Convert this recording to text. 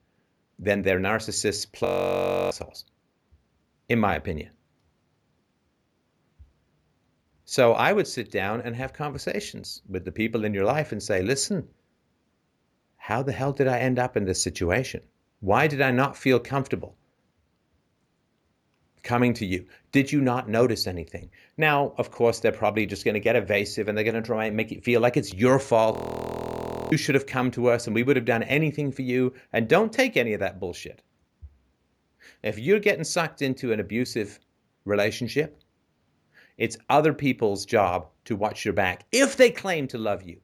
then they're narcissists plus assholes in my opinion so i would sit down and have conversations with the people in your life and say listen how the hell did i end up in this situation why did i not feel comfortable coming to you did you not notice anything now of course they're probably just going to get evasive and they're going to try and make it feel like it's your fault you should have come to us and we would have done anything for you and don't take any of that bullshit if you're getting sucked into an abusive relationship, it's other people's job to watch your back if they claim to love you